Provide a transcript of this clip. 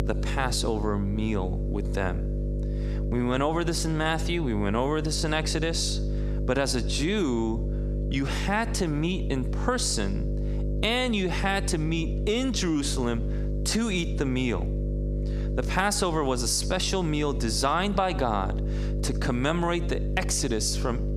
the Passover meal with them. We went over this in Matthew, we went over this in Exodus, but as a Jew, you had to meet in person and you had to meet in Jerusalem to eat the meal. The Passover was a special meal designed by God. To commemorate the exodus from